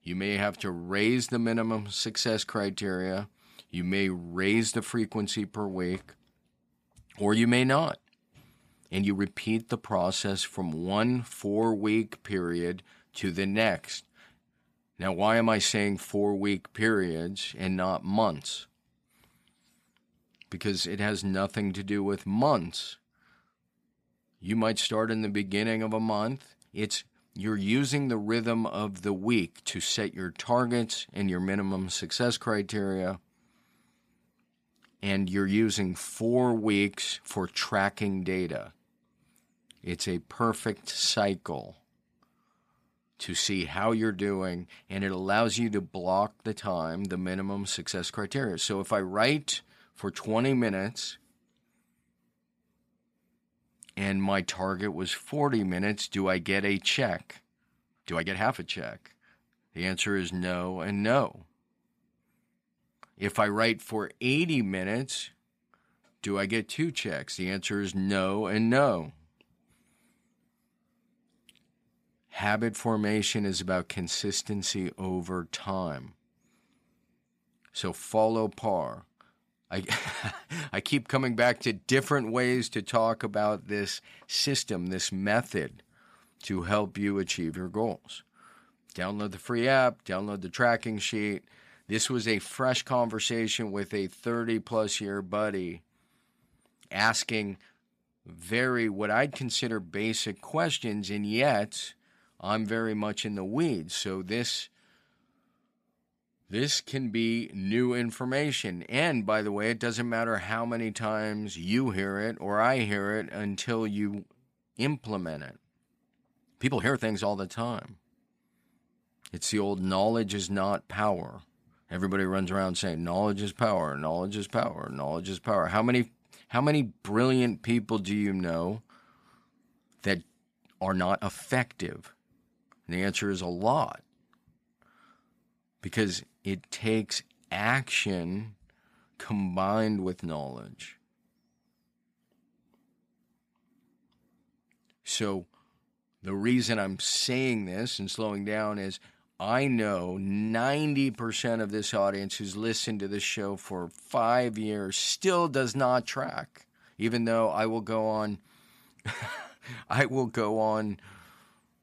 You may have to raise the minimum success criteria. You may raise the frequency per week, or you may not. And you repeat the process from one four week period. To the next. Now, why am I saying four week periods and not months? Because it has nothing to do with months. You might start in the beginning of a month. It's you're using the rhythm of the week to set your targets and your minimum success criteria. And you're using four weeks for tracking data. It's a perfect cycle. To see how you're doing, and it allows you to block the time, the minimum success criteria. So, if I write for 20 minutes and my target was 40 minutes, do I get a check? Do I get half a check? The answer is no and no. If I write for 80 minutes, do I get two checks? The answer is no and no. Habit formation is about consistency over time. So follow par. I, I keep coming back to different ways to talk about this system, this method to help you achieve your goals. Download the free app, download the tracking sheet. This was a fresh conversation with a 30 plus year buddy asking very, what I'd consider basic questions, and yet, I'm very much in the weeds, so this, this can be new information. And by the way, it doesn't matter how many times you hear it or I hear it until you implement it. People hear things all the time. It's the old knowledge is not power. Everybody runs around saying, Knowledge is power, knowledge is power, knowledge is power. How many how many brilliant people do you know that are not effective? And the answer is a lot. Because it takes action combined with knowledge. So the reason I'm saying this and slowing down is I know 90% of this audience who's listened to this show for five years still does not track, even though I will go on. i will go on